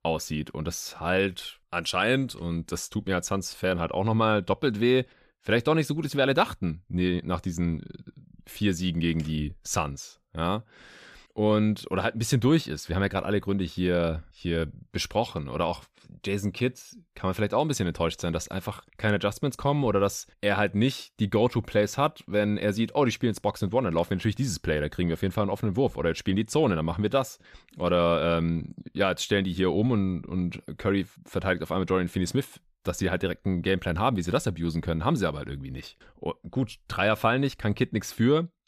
aussieht. Und das halt anscheinend, und das tut mir als Suns-Fan halt auch nochmal doppelt weh, vielleicht doch nicht so gut, wie wir alle dachten. Nach diesen vier Siegen gegen die Suns. Ja. Und, oder halt ein bisschen durch ist. Wir haben ja gerade alle Gründe hier, hier besprochen. Oder auch Jason Kidd kann man vielleicht auch ein bisschen enttäuscht sein, dass einfach keine Adjustments kommen oder dass er halt nicht die Go-to-Plays hat, wenn er sieht, oh, die spielen ins Box und One Dann laufen wir natürlich dieses Play, da kriegen wir auf jeden Fall einen offenen Wurf. Oder jetzt spielen die Zone, dann machen wir das. Oder ähm, ja, jetzt stellen die hier um und, und Curry verteidigt auf einmal jordan finney Smith dass sie halt direkt einen Gameplan haben. Wie sie das abusen können, haben sie aber halt irgendwie nicht. Und gut, Dreier fallen nicht, kann Kid nix für. Er